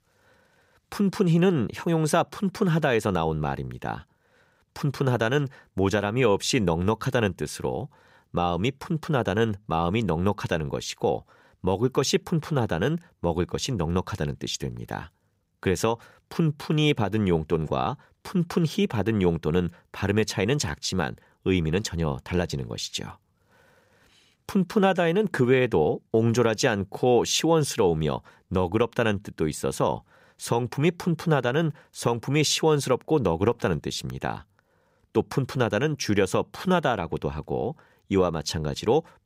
푼푼히는 형용사 푼푼하다에서 나온 말입니다. 푼푼하다는 모자람이 없이 넉넉하다는 뜻으로 마음이 푼푼하다는 마음이 넉넉하다는 것이고 먹을 것이 푼푼하다는 먹을 것이 넉넉하다는 뜻이 됩니다. 그래서 푼푼이 받은 용돈과 푼푼히 받은 용돈은 발음의 차이는 작지만 의미는 전혀 달라지는 것이죠. 푼푼하다에는 그 외에도 옹졸하지 않고 시원스러우며 너그럽다는 뜻도 있어서 성품이 푼푼하다는 성품이 시원스럽고 너그럽다는 뜻입니다. 또 푼푼하다는 줄여서 푼하다라고도 하고 이와 마찬가지로